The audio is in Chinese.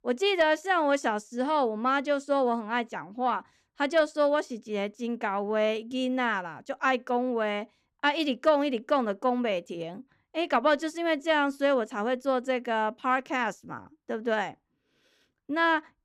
我记得像我小时候，我妈就说我很爱讲话。他就说我是一个真猾的囡仔啦，就爱讲话啊一，一直讲一直讲的讲袂停。诶、欸、搞不好就是因为这样，所以我才会做这个 podcast 嘛，对不对？那